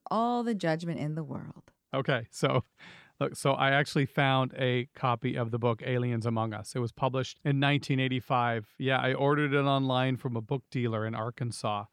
all the judgment in the world. Okay. So, Look, so I actually found a copy of the book Aliens Among Us. It was published in 1985. Yeah, I ordered it online from a book dealer in Arkansas.